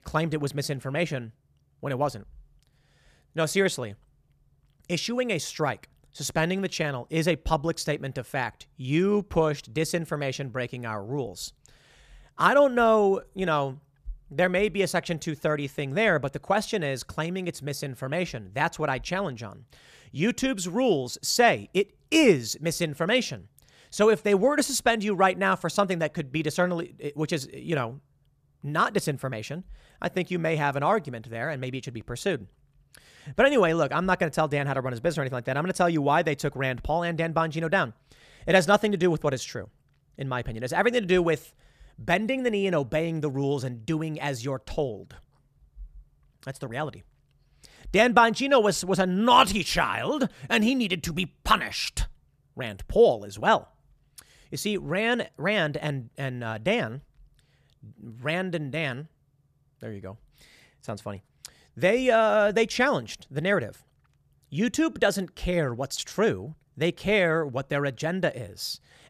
claimed it was misinformation when it wasn't. No, seriously. Issuing a strike, suspending the channel is a public statement of fact. You pushed disinformation breaking our rules. I don't know, you know, there may be a section 230 thing there, but the question is claiming it's misinformation, that's what I challenge on. YouTube's rules say it is misinformation. So if they were to suspend you right now for something that could be discernibly, which is, you know, not disinformation, I think you may have an argument there and maybe it should be pursued. But anyway, look, I'm not going to tell Dan how to run his business or anything like that. I'm going to tell you why they took Rand Paul and Dan Bongino down. It has nothing to do with what is true, in my opinion. It has everything to do with bending the knee and obeying the rules and doing as you're told. That's the reality. Dan Bongino was, was a naughty child, and he needed to be punished. Rand Paul as well. You see, Rand, Rand and, and uh, Dan, Rand and Dan. There you go. Sounds funny. They uh, they challenged the narrative. YouTube doesn't care what's true. They care what their agenda is.